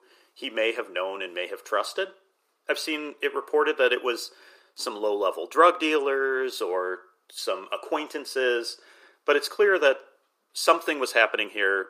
he may have known and may have trusted i've seen it reported that it was some low-level drug dealers or some acquaintances but it's clear that something was happening here